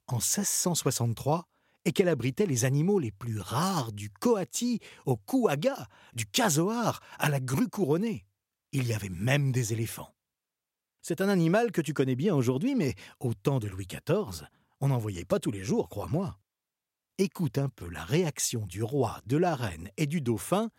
en 1663 et qu'elle abritait les animaux les plus rares du coati au Kouaga, du casoar à la grue couronnée il y avait même des éléphants. C'est un animal que tu connais bien aujourd'hui, mais au temps de Louis XIV, on n'en voyait pas tous les jours, crois-moi. Écoute un peu la réaction du roi, de la reine et du dauphin,